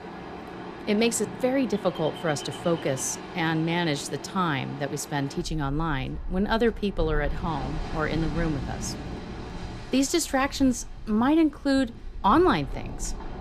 It makes it very difficult for us to focus and manage the time that we spend teaching online when other people are at home or in the room with us. These distractions might include online things.